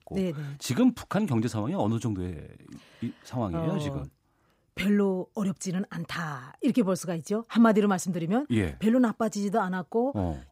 네. 네. 지금 북한 경제 상황이 어느 정도의 상황이에요 어. 지금? 별로 어렵지는 않다 이렇게 볼 수가 있죠. 한마디로 말씀드리면 예. 별로 나빠지지도 않았고 어.